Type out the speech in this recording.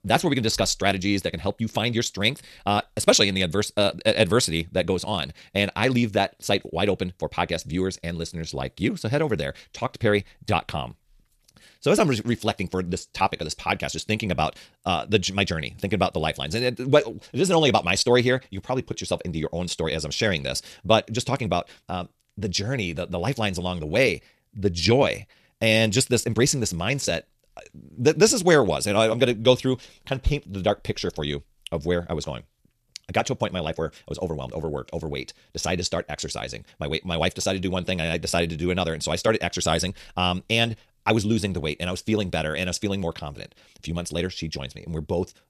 that's where we can discuss strategies that can help you find your strength, uh, especially in the adverse uh, adversity that goes on. And I leave that site wide open for podcast viewers and listeners like you. So head over there, talktoperry.com. So as I'm re- reflecting for this topic of this podcast, just thinking about uh, the my journey, thinking about the lifelines, and it, what it isn't only about my story here. You probably put yourself into your own story as I'm sharing this, but just talking about um, the journey, the the lifelines along the way, the joy, and just this embracing this mindset. That this is where it was, and I, I'm going to go through. Kind of paint the dark picture for you of where I was going. I got to a point in my life where I was overwhelmed, overworked, overweight. Decided to start exercising. My weight, my wife decided to do one thing, and I decided to do another. And so I started exercising, um, and I was losing the weight, and I was feeling better, and I was feeling more confident. A few months later, she joins me, and we're both.